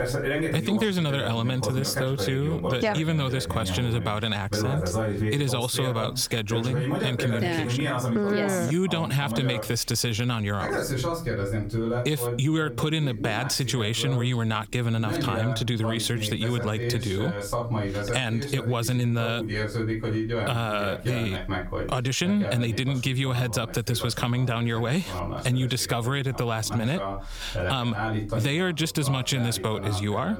I think there's another element to this, though, too, that yeah. even though this question is about an accent, it is also about scheduling and communication. Yeah. Yes. You don't have to make this decision on your own. If you are put in a bad situation where you were not given enough time to do the research that you would like to do, and it wasn't in the, uh, the audition, and they didn't give you a heads up that this was coming down your way, and you discover it at the last minute. Um, they are just as much in this boat as you are.